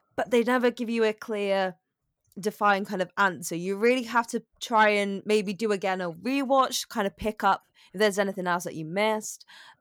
But they never give you a clear, defined kind of answer. You really have to try and maybe do again a rewatch, kind of pick up if there's anything else that you missed.